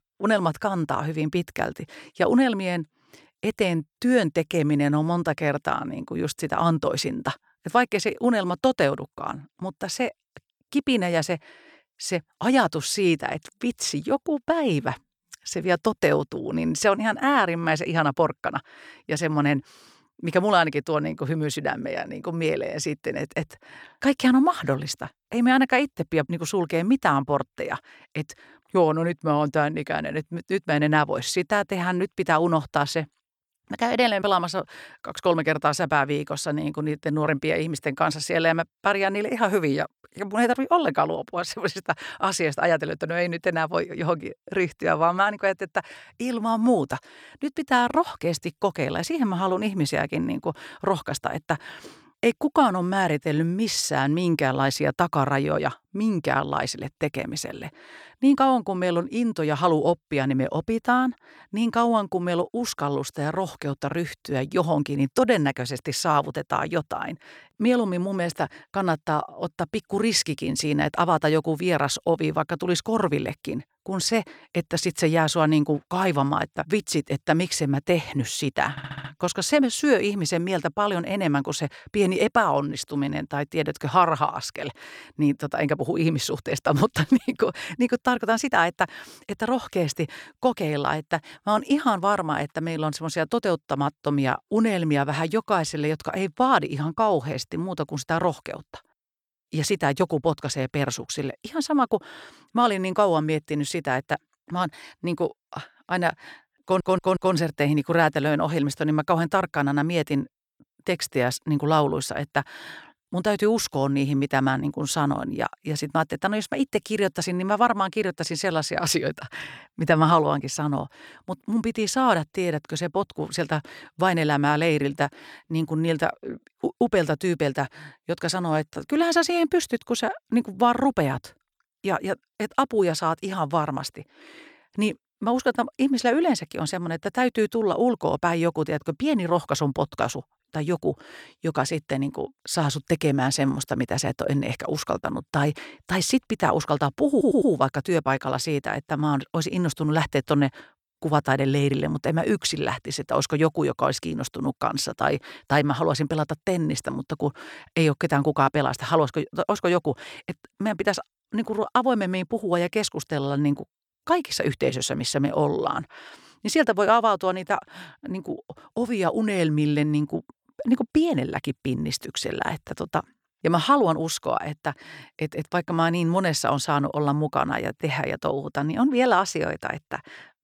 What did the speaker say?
unelmat kantaa hyvin pitkälti. Ja unelmien eteen työn tekeminen on monta kertaa niin kuin just sitä antoisinta. Että se unelma toteudukaan, mutta se kipinä ja se, se ajatus siitä, että vitsi, joku päivä se vielä toteutuu, niin se on ihan äärimmäisen ihana porkkana ja semmoinen... Mikä mulla ainakin tuo niin ku, hymy sydämme ja niin mieleen sitten, että et, kaikkiaan on mahdollista. Ei me ainakaan itse pidä niin sulkea mitään portteja, että joo, no nyt mä oon tämän ikäinen, nyt mä en enää voi sitä tehdä, nyt pitää unohtaa se. Mä käyn edelleen pelaamassa kaksi-kolme kertaa säpää viikossa niin niiden nuorempien ihmisten kanssa siellä ja mä pärjään niille ihan hyvin ja mun ei tarvitse ollenkaan luopua sellaisista asiasta: ajatellen, että no ei nyt enää voi johonkin ryhtyä, vaan mä ajattelen, että ilman muuta. Nyt pitää rohkeasti kokeilla ja siihen mä haluan ihmisiäkin niin rohkaista, että ei kukaan ole määritellyt missään minkäänlaisia takarajoja minkäänlaiselle tekemiselle. Niin kauan kuin meillä on into ja halu oppia, niin me opitaan. Niin kauan kuin meillä on uskallusta ja rohkeutta ryhtyä johonkin, niin todennäköisesti saavutetaan jotain. Mieluummin mun mielestä kannattaa ottaa pikkuriskikin riskikin siinä, että avata joku vieras ovi, vaikka tulisi korvillekin, kuin se, että sitten se jää sinua niinku kaivamaan, että vitsit, että miksi en mä tehnyt sitä. Koska se syö ihmisen mieltä paljon enemmän kuin se pieni epäonnistuminen tai tiedätkö harha-askel. Niin, tota, enkä puhu ihmissuhteista, mutta niinku, niinku tarkoitan sitä, että, että rohkeasti kokeilla, että olen ihan varma, että meillä on semmoisia toteuttamattomia unelmia vähän jokaiselle, jotka ei vaadi ihan kauheasti muuta kuin sitä rohkeutta. Ja sitä, että joku potkaisee persuksille. Ihan sama kuin mä olin niin kauan miettinyt sitä, että mä oon niin kuin aina konserteihin niin kuin räätälöin ohjelmisto, niin mä kauhean tarkkaan aina mietin tekstiä niin kuin lauluissa, että mun täytyy uskoa niihin, mitä mä niin kuin sanoin. Ja, ja sitten mä ajattelin, että no jos mä itse kirjoittaisin, niin mä varmaan kirjoittaisin sellaisia asioita, mitä mä haluankin sanoa. Mutta mun piti saada, tiedätkö, se potku sieltä vainelämää leiriltä, niin kuin niiltä upelta tyypiltä, jotka sanoivat, että kyllähän sä siihen pystyt, kun sä niin vaan rupeat. Ja, ja, et apuja saat ihan varmasti. Niin mä uskon, että ihmisillä yleensäkin on sellainen, että täytyy tulla ulkoa päin joku, tiedätkö, pieni rohkaisun potkaisu tai joku, joka sitten niin saa sut tekemään semmoista, mitä sä et ole ennen ehkä uskaltanut. Tai, tai sit pitää uskaltaa puhua vaikka työpaikalla siitä, että mä olisin innostunut lähteä tonne kuvataiden leirille, mutta en mä yksin lähtisi, että olisiko joku, joka olisi kiinnostunut kanssa tai, tai mä haluaisin pelata tennistä, mutta kun ei ole ketään kukaan pelaa sitä, joku, että meidän pitäisi niin avoimemmin puhua ja keskustella niin kuin Kaikissa yhteisöissä, missä me ollaan, niin sieltä voi avautua niitä niinku, ovia unelmille niinku, niinku pienelläkin pinnistyksellä. Että tota, ja mä haluan uskoa, että et, et vaikka mä niin monessa on saanut olla mukana ja tehdä ja touhuta, niin on vielä asioita, että,